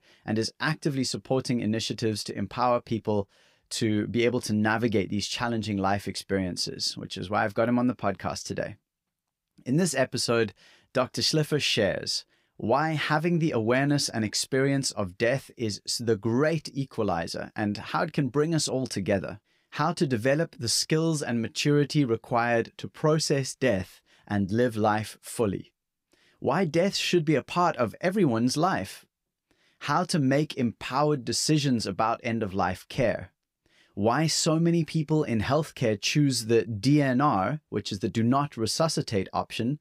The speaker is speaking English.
and is actively supporting initiatives to empower people. To be able to navigate these challenging life experiences, which is why I've got him on the podcast today. In this episode, Dr. Schliffer shares why having the awareness and experience of death is the great equalizer and how it can bring us all together, how to develop the skills and maturity required to process death and live life fully, why death should be a part of everyone's life, how to make empowered decisions about end of life care. Why so many people in healthcare choose the DNR, which is the do not resuscitate option,